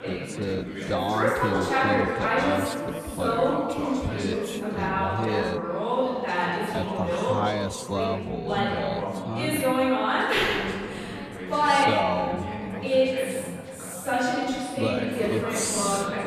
It's a daunting thing to ask a player to pitch and hit at the highest level of all time. So, look, it's,